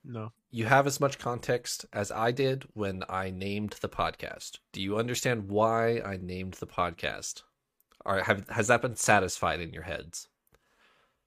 No. You have as much context as I did when I named the podcast. Do you understand why I named the podcast? Or have has that been satisfied in your heads?